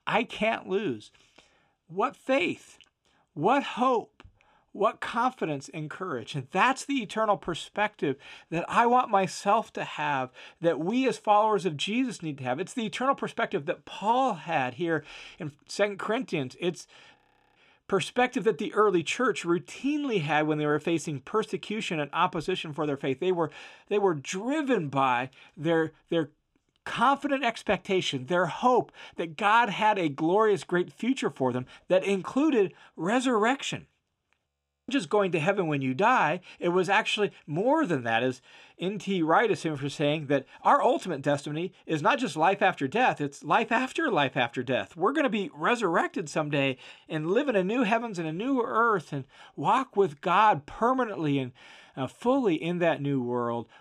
i can't lose what faith what hope what confidence and courage? And that's the eternal perspective that I want myself to have, that we as followers of Jesus need to have. It's the eternal perspective that Paul had here in 2 Corinthians. It's perspective that the early church routinely had when they were facing persecution and opposition for their faith. They were, they were driven by their, their confident expectation, their hope that God had a glorious, great future for them that included resurrection. wasn't just going to heaven when you die. It was actually more than that. As N.T. Wright assumed for saying that our ultimate destiny is not just life after death, it's life after life after death. We're going to be resurrected someday and live in a new heavens and a new earth and walk with God permanently and fully in that new world